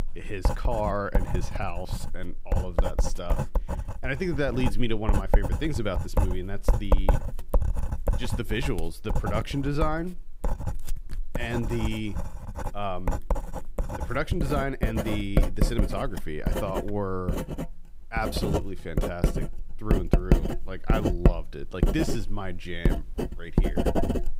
his car and his house and all of that stuff. And I think that that leads me to one of my favorite things about this movie and that's the just the visuals, the production design and the um the production design and the the cinematography I thought were absolutely fantastic through and through. Like I loved it. Like this is my jam right here.